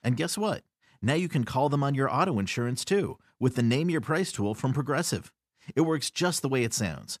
And guess what? Now you can call them on your auto insurance too with the Name Your Price tool from Progressive. It works just the way it sounds.